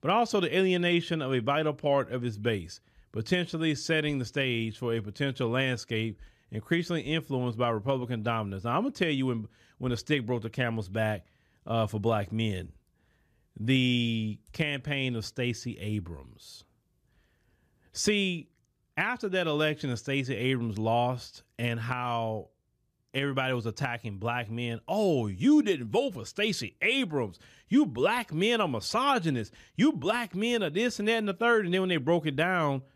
but also the alienation of a vital part of his base, potentially setting the stage for a potential landscape increasingly influenced by Republican dominance. Now, I'm gonna tell you when when the stick broke the camel's back uh, for black men, the campaign of Stacey Abrams. See, after that election, Stacey Abrams lost, and how everybody was attacking black men. Oh, you didn't vote for Stacey Abrams. You black men are misogynists. You black men are this and that and the third. And then when they broke it down,